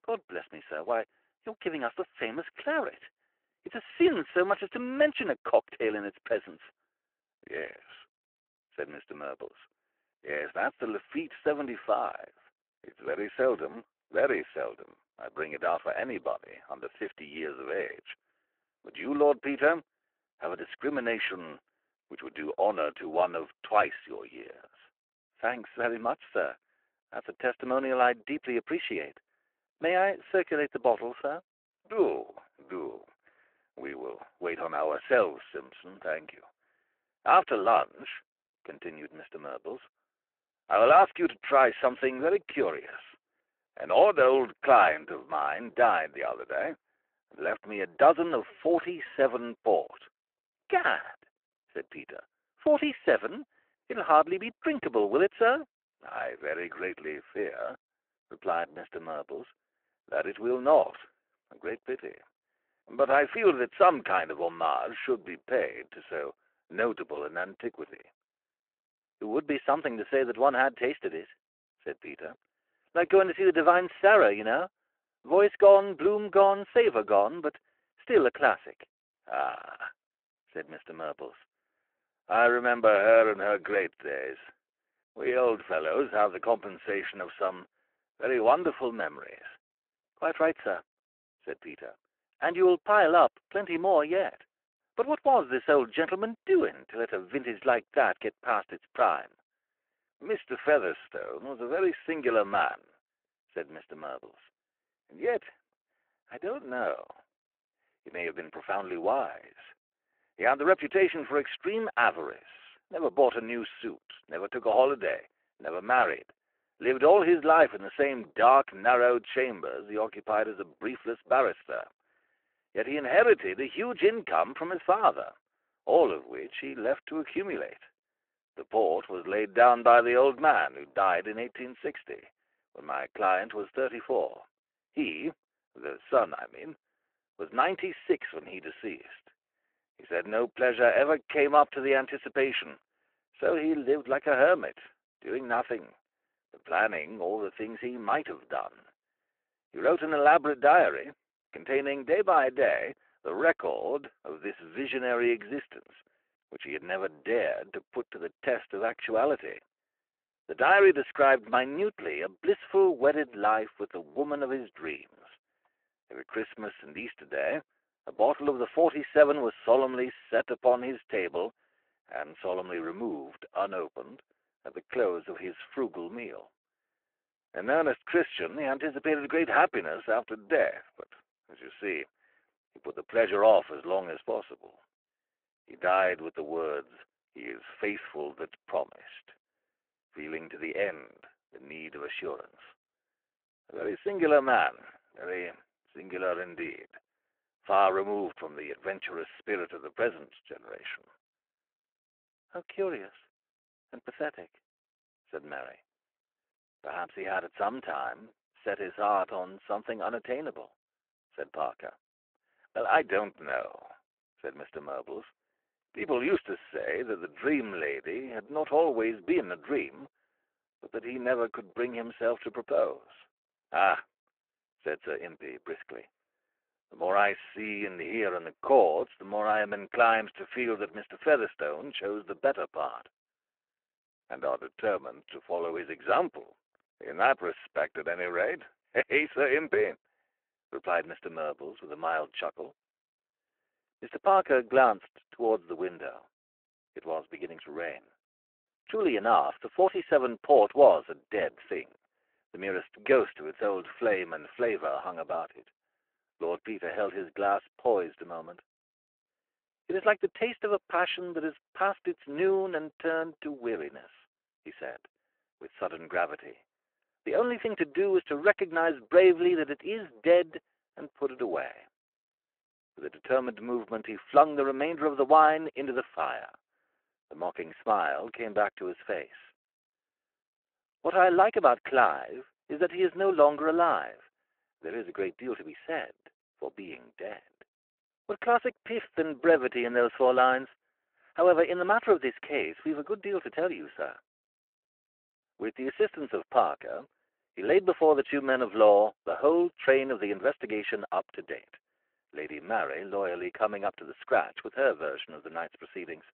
God bless me, sir, why, you're giving us the famous claret. It's a sin so much as to mention a cocktail in its presence. Yes, said Mr. Murbles. Yes, that's the Lafitte seventy five. It's very seldom, very seldom, I bring it out for anybody under fifty years of age. But you, Lord Peter, have a discrimination which would do honour to one of twice your years. Thanks very much, sir. That's a testimonial I deeply appreciate. May I circulate the bottle, sir? Do, do. We will wait on ourselves, Simpson, thank you. After lunch, continued Mr. Murbles, I will ask you to try something very curious. An odd old client of mine died the other day and left me a dozen of forty seven port. Gad! said Peter. Forty seven? It'll hardly be drinkable, will it, sir? I very greatly fear, replied Mr. Murples, that it will not. A great pity. But I feel that some kind of homage should be paid to so notable an antiquity. It would be something to say that one had tasted it, said Peter. Like going to see the divine Sarah, you know. Voice gone, bloom gone, savour gone, but still a classic. Ah, said Mr. Murples i remember her and her great days we old fellows have the compensation of some very wonderful memories. quite right sir said peter and you'll pile up plenty more yet but what was this old gentleman doing to let a vintage like that get past its prime mister featherstone was a very singular man said mister murbles and yet i don't know he may have been profoundly wise. He had the reputation for extreme avarice, never bought a new suit, never took a holiday, never married, lived all his life in the same dark, narrow chambers he occupied as a briefless barrister. Yet he inherited a huge income from his father, all of which he left to accumulate. The port was laid down by the old man, who died in eighteen sixty, when my client was thirty four; he (the son, I mean) was ninety six when he deceased. He said no pleasure ever came up to the anticipation, so he lived like a hermit, doing nothing, but planning all the things he might have done. He wrote an elaborate diary, containing day by day the record of this visionary existence, which he had never dared to put to the test of actuality. The diary described minutely a blissful wedded life with the woman of his dreams. Every Christmas and Easter day, a bottle of the forty seven was solemnly set upon his table, and solemnly removed, unopened, at the close of his frugal meal. An earnest Christian, he anticipated great happiness after death, but, as you see, he put the pleasure off as long as possible. He died with the words, He is faithful that promised, feeling to the end the need of assurance. A very singular man, very singular indeed. Far removed from the adventurous spirit of the present generation, how curious and pathetic said Mary, perhaps he had at some time set his heart on something unattainable, said Parker. Well, I don't know, said Mr. Mobles. People used to say that the dream lady had not always been a dream, but that he never could bring himself to propose. Ah, said Sir Impey briskly. The more I see and hear in the courts, the more I am inclined to feel that mr Featherstone chose the better part." "And are determined to follow his example, in that respect, at any rate. Hey, Sir Impy!" replied mr Murbles with a mild chuckle. mr Parker glanced towards the window. It was beginning to rain. Truly enough, the '47 Port was a dead thing. The merest ghost of its old flame and flavour hung about it lord peter held his glass poised a moment it is like the taste of a passion that has passed its noon and turned to weariness he said with sudden gravity the only thing to do is to recognise bravely that it is dead and put it away. with a determined movement he flung the remainder of the wine into the fire the mocking smile came back to his face what i like about clive is that he is no longer alive. There is a great deal to be said for being dead. What a classic pith and brevity in those four lines. However, in the matter of this case, we've a good deal to tell you, sir. With the assistance of Parker, he laid before the two men of law the whole train of the investigation up to date, Lady Mary loyally coming up to the scratch with her version of the night's proceedings.